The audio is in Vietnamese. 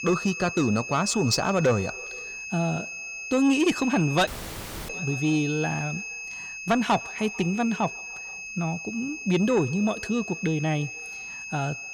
đôi khi ca tử nó quá xuồng xã và đời ạ? À, tôi nghĩ thì không hẳn vậy bởi vì là văn học hay tính văn học nó cũng biến đổi như mọi thứ ở cuộc đời này. À,